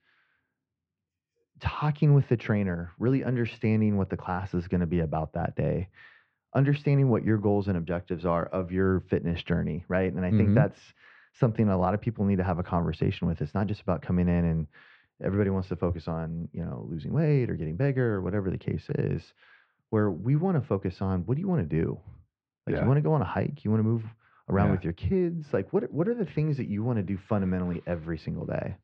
talking with the trainer, really understanding what the class is going to be about that day, understanding what your goals and objectives are of your fitness journey, right? And I think mm-hmm. that's. Something a lot of people need to have a conversation with. It's not just about coming in and everybody wants to focus on you know losing weight or getting bigger or whatever the case is. Where we want to focus on what do you want to do? Like yeah. you want to go on a hike? You want to move around yeah. with your kids? Like what what are the things that you want to do fundamentally every single day?